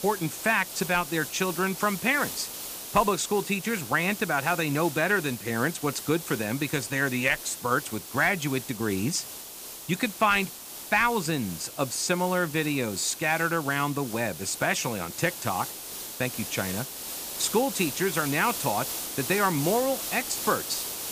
facts about their children from parents. Public school teachers rant about how they know better than parents what's good for them because they're the experts with graduate degrees. You can find thousands of similar videos scattered around the web, especially on TikTok. Thank you, China. School teachers are now taught that they are moral experts,